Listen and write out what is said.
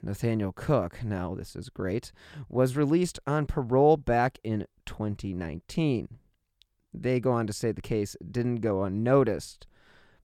Nathaniel Cook now this is great was released on parole back in 2019. They go on to say the case didn't go unnoticed.